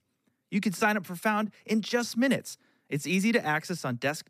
you can sign up for found in just minutes it's easy to access on